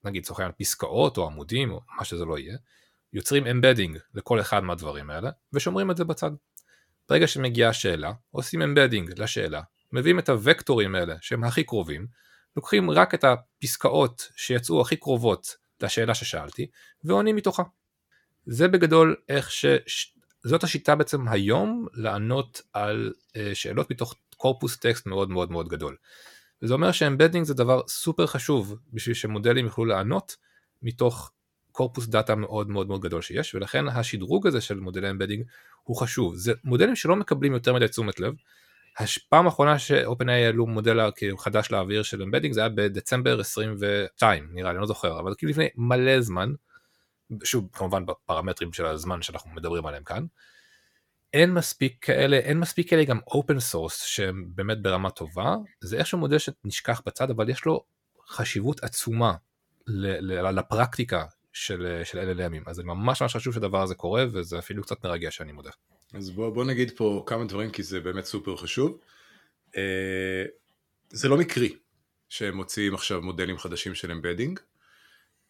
נגיד לצורך העניין פסקאות או עמודים או מה שזה לא יהיה. יוצרים אמבדינג לכל אחד מהדברים האלה ושומרים את זה בצד. ברגע שמגיעה שאלה עושים אמבדינג לשאלה מביאים את הוקטורים האלה שהם הכי קרובים לוקחים רק את הפסקאות שיצאו הכי קרובות לשאלה ששאלתי ועונים מתוכה. זה בגדול איך ש... זאת השיטה בעצם היום לענות על שאלות מתוך קורפוס טקסט מאוד מאוד מאוד גדול. זה אומר שאמבדינג זה דבר סופר חשוב בשביל שמודלים יוכלו לענות מתוך קורפוס דאטה מאוד מאוד מאוד גדול שיש ולכן השדרוג הזה של מודלי אמבדינג הוא חשוב זה מודלים שלא מקבלים יותר מדי תשומת לב הפעם האחרונה שאופן איי העלו מודל חדש לאוויר של אמבדינג זה היה בדצמבר 22, נראה לי, אני לא זוכר אבל כאילו לפני מלא זמן שוב כמובן בפרמטרים של הזמן שאנחנו מדברים עליהם כאן אין מספיק כאלה אין מספיק כאלה גם אופן סורס שהם באמת ברמה טובה זה איכשהו מודל שנשכח בצד אבל יש לו חשיבות עצומה לפרקטיקה של, של אלה לימים, אז זה ממש ממש חשוב שהדבר הזה קורה, וזה אפילו קצת מרגיש שאני מודה. אז בוא, בוא נגיד פה כמה דברים, כי זה באמת סופר חשוב. זה לא מקרי שהם מוציאים עכשיו מודלים חדשים של אמבדינג,